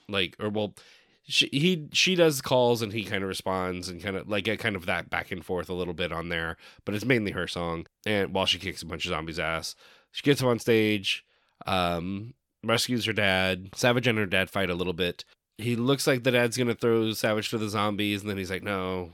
like, or well she he she does calls and he kind of responds and kind of like get kind of that back and forth a little bit on there but it's mainly her song and while she kicks a bunch of zombies ass she gets on stage um, rescues her dad savage and her dad fight a little bit he looks like the dad's gonna throw savage to the zombies and then he's like no